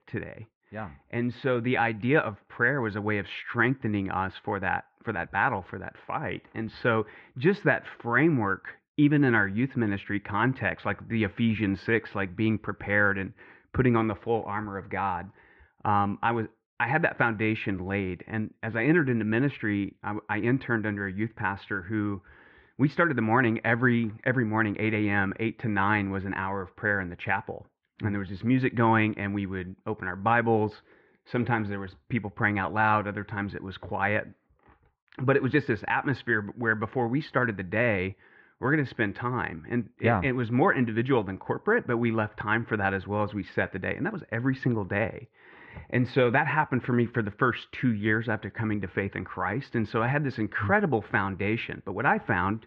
today. Yeah, and so the idea of prayer was a way of strengthening us for that for that battle for that fight. And so just that framework, even in our youth ministry context, like the Ephesians six, like being prepared and putting on the full armor of God. Um, I was i had that foundation laid and as i entered into ministry I, I interned under a youth pastor who we started the morning every every morning 8 a.m 8 to 9 was an hour of prayer in the chapel and there was this music going and we would open our bibles sometimes there was people praying out loud other times it was quiet but it was just this atmosphere where before we started the day we're going to spend time and it, yeah. it was more individual than corporate but we left time for that as well as we set the day and that was every single day and so that happened for me for the first two years after coming to faith in christ and so i had this incredible foundation but what i found